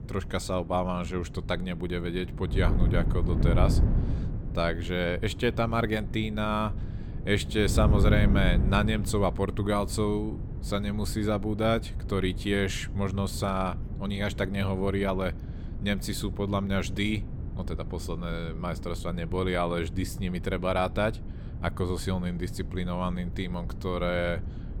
troška sa obávam, že už to tak nebude vedieť potiahnuť ako doteraz. Takže ešte je tam Argentína, ešte samozrejme na Nemcov a Portugálcov sa nemusí zabúdať, ktorí tiež možno sa o nich až tak nehovorí, ale Nemci sú podľa mňa vždy, no teda posledné majstrovstvá neboli, ale vždy s nimi treba rátať, ako so silným disciplinovaným tímom, ktoré,